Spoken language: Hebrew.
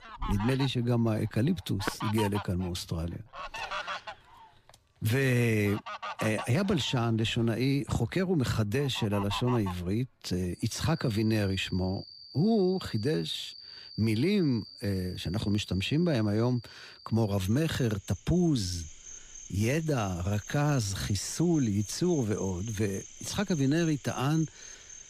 נדמה לי שגם האקליפטוס הגיע לכאן מאוסטרליה. והיה בלשן, לשונאי, חוקר ומחדש של הלשון העברית, יצחק אבינרי שמו. הוא חידש מילים שאנחנו משתמשים בהם היום, כמו רב מכר, תפוז, ידע, רכז, חיסול, ייצור ועוד. ויצחק אבינרי טען...